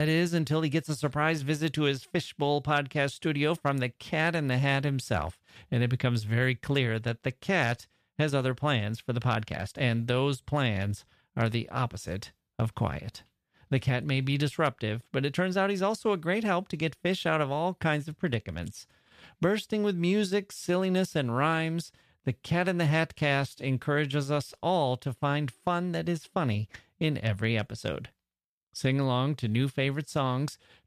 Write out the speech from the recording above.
is until he gets a surprise visit to his fishbowl podcast studio from the Cat in the Hat himself, and it becomes very clear that the Cat. Has other plans for the podcast, and those plans are the opposite of quiet. The cat may be disruptive, but it turns out he's also a great help to get fish out of all kinds of predicaments. Bursting with music, silliness, and rhymes, the cat in the hat cast encourages us all to find fun that is funny in every episode. Sing along to new favorite songs,